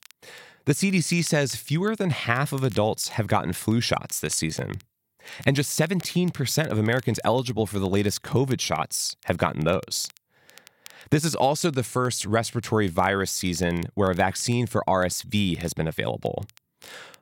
The CDC says fewer than half of adults have gotten flu shots this season. And just 17% of Americans eligible for the latest COVID shots have gotten those. This is also the first respiratory virus season where a vaccine for RSV has been available.